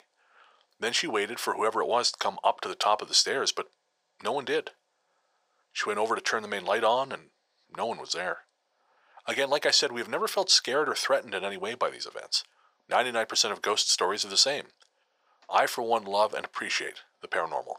Then she waited for whoever it was to come up to the top of the stairs, but no one did. She went over to turn the main light on, and no one was there. Again, like I said, we have never felt scared or threatened in any way by these events. 99% of ghost stories are the same. I, for one, love and appreciate the paranormal.